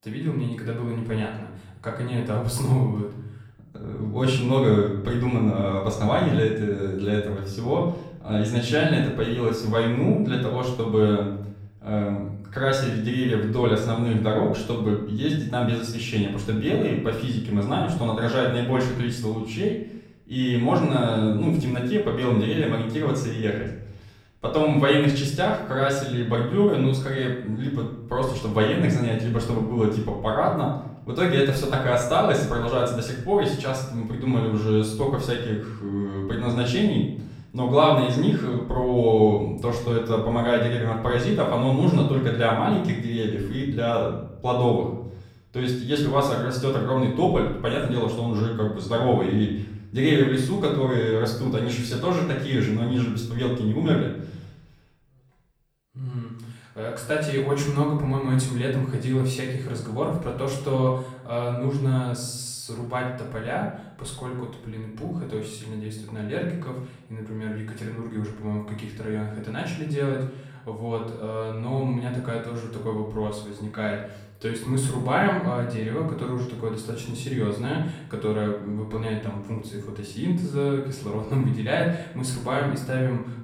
видел, мне никогда было непонятно, как они это обосновывают. Очень много придумано обоснований для, это, для этого всего. Изначально это появилось в войну для того, чтобы красили деревья вдоль основных дорог, чтобы ездить там без освещения. Потому что белый, по физике мы знаем, что он отражает наибольшее количество лучей, и можно ну, в темноте по белым деревьям ориентироваться и ехать. Потом в военных частях красили бордюры, ну, скорее, либо просто, чтобы военных занять, либо чтобы было, типа, парадно. В итоге это все так и осталось и продолжается до сих пор, и сейчас это мы придумали уже столько всяких предназначений. Но главное из них про то, что это помогает деревьям от паразитов, оно нужно только для маленьких деревьев и для плодовых. То есть если у вас растет огромный тополь, то, понятное дело, что он уже как бы здоровый. И деревья в лесу, которые растут, они же все тоже такие же, но они же без повелки не умерли. Mm-hmm. Кстати, очень много, по-моему, этим летом ходило всяких разговоров про то, что э, нужно срубать тополя, поскольку топлинный пух это очень сильно действует на аллергиков. И, например, в Екатеринбурге уже, по-моему, в каких-то районах это начали делать. Вот. Э, но у меня такая тоже такой вопрос возникает. То есть мы срубаем э, дерево, которое уже такое достаточно серьезное, которое выполняет там функции фотосинтеза, кислород нам выделяет. Мы срубаем и ставим